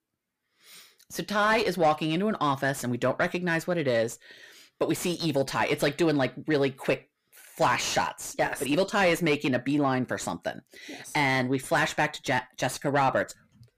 so ty is walking into an office and we don't recognize what it is but we see evil ty it's like doing like really quick Flash shots. Yes. But Evil Tie is making a beeline for something. Yes. And we flash back to Je- Jessica Roberts.